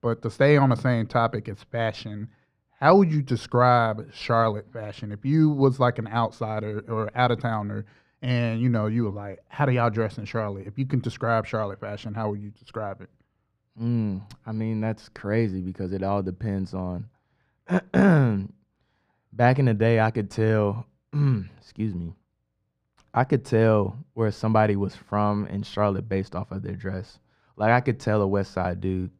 but to stay on the same topic it's fashion how would you describe Charlotte fashion if you was like an outsider or out of towner? And you know, you were like, "How do y'all dress in Charlotte?" If you can describe Charlotte fashion, how would you describe it? Mm, I mean, that's crazy because it all depends on. back in the day, I could tell. excuse me, I could tell where somebody was from in Charlotte based off of their dress. Like, I could tell a West Side dude